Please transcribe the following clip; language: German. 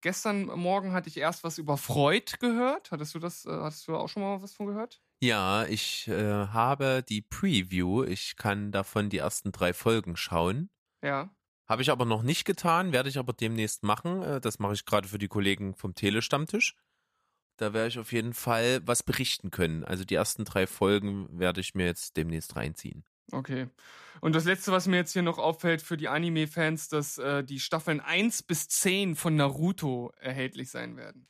gestern Morgen hatte ich erst was über Freud gehört. Hattest du das, hattest du auch schon mal was von gehört? Ja, ich äh, habe die Preview. Ich kann davon die ersten drei Folgen schauen. Ja. Habe ich aber noch nicht getan, werde ich aber demnächst machen. Das mache ich gerade für die Kollegen vom Telestammtisch. Da werde ich auf jeden Fall was berichten können. Also die ersten drei Folgen werde ich mir jetzt demnächst reinziehen. Okay. Und das letzte was mir jetzt hier noch auffällt für die Anime Fans, dass äh, die Staffeln 1 bis 10 von Naruto erhältlich sein werden.